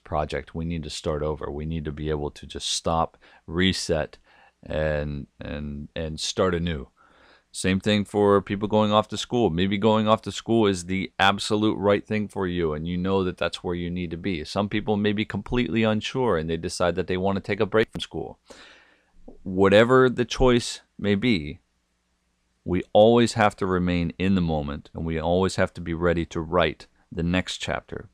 project. We need to start over. We need to be able to just stop, reset, and, and, and start anew. Same thing for people going off to school. Maybe going off to school is the absolute right thing for you, and you know that that's where you need to be. Some people may be completely unsure and they decide that they want to take a break from school. Whatever the choice may be, we always have to remain in the moment and we always have to be ready to write the next chapter